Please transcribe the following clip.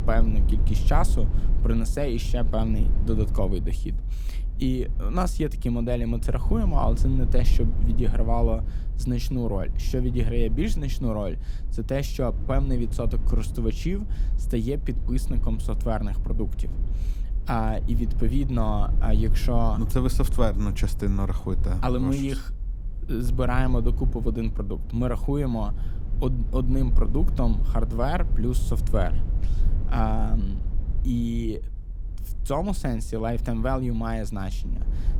певну кількість часу принесе іще певний додатковий дохід. І у нас є такі моделі. Ми це рахуємо, але це не те, що відігравало значну роль, що відіграє більш значну роль, це те, що певний відсоток користувачів стає підписником софтверних продуктів. А, і відповідно, а якщо. Ну, це ви софтверну частину рахуєте. Але можливо. ми їх збираємо докупу в один продукт. Ми рахуємо од- одним продуктом хардвер плюс софтвер. І в цьому сенсі lifetime value має значення.